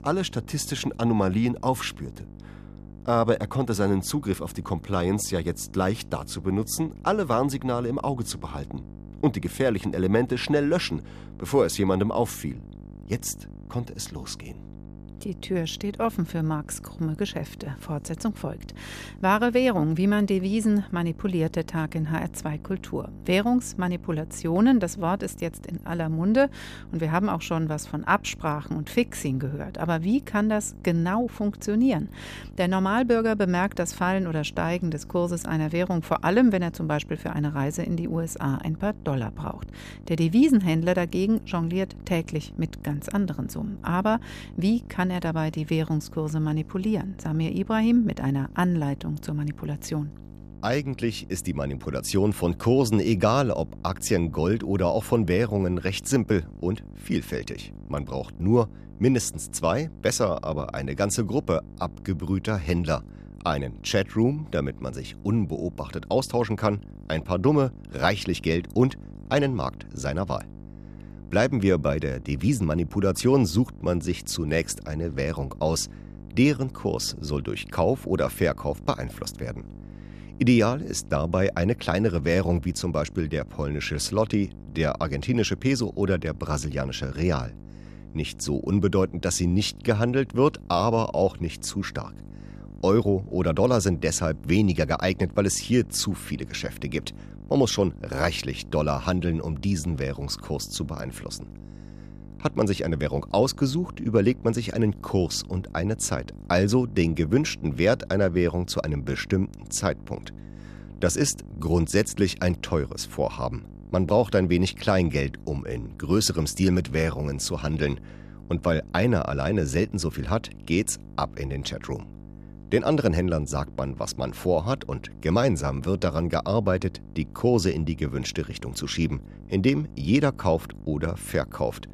alle statistischen Anomalien aufspürte. Aber er konnte seinen Zugriff auf die Compliance ja jetzt leicht dazu benutzen, alle Warnsignale im Auge zu behalten und die gefährlichen Elemente schnell löschen, bevor es jemandem auffiel. Jetzt konnte es losgehen. Die Tür steht offen für Marx krumme Geschäfte. Fortsetzung folgt. Wahre Währung, wie man Devisen manipulierte, Tag in HR2 Kultur. Währungsmanipulationen, das Wort ist jetzt in aller Munde und wir haben auch schon was von Absprachen und Fixing gehört. Aber wie kann das genau funktionieren? Der Normalbürger bemerkt das Fallen oder Steigen des Kurses einer Währung, vor allem wenn er zum Beispiel für eine Reise in die USA ein paar Dollar braucht. Der Devisenhändler dagegen jongliert täglich mit ganz anderen Summen. Aber wie kann er dabei die Währungskurse manipulieren, sah mir Ibrahim mit einer Anleitung zur Manipulation. Eigentlich ist die Manipulation von Kursen, egal ob Aktien, Gold oder auch von Währungen, recht simpel und vielfältig. Man braucht nur mindestens zwei, besser aber eine ganze Gruppe abgebrühter Händler, einen Chatroom, damit man sich unbeobachtet austauschen kann, ein paar Dumme, reichlich Geld und einen Markt seiner Wahl. Bleiben wir bei der Devisenmanipulation, sucht man sich zunächst eine Währung aus, deren Kurs soll durch Kauf oder Verkauf beeinflusst werden. Ideal ist dabei eine kleinere Währung wie zum Beispiel der polnische Slotti, der argentinische Peso oder der brasilianische Real. Nicht so unbedeutend, dass sie nicht gehandelt wird, aber auch nicht zu stark. Euro oder Dollar sind deshalb weniger geeignet, weil es hier zu viele Geschäfte gibt. Man muss schon reichlich Dollar handeln, um diesen Währungskurs zu beeinflussen. Hat man sich eine Währung ausgesucht, überlegt man sich einen Kurs und eine Zeit, also den gewünschten Wert einer Währung zu einem bestimmten Zeitpunkt. Das ist grundsätzlich ein teures Vorhaben. Man braucht ein wenig Kleingeld, um in größerem Stil mit Währungen zu handeln. Und weil einer alleine selten so viel hat, geht's ab in den Chatroom. Den anderen Händlern sagt man, was man vorhat, und gemeinsam wird daran gearbeitet, die Kurse in die gewünschte Richtung zu schieben, indem jeder kauft oder verkauft.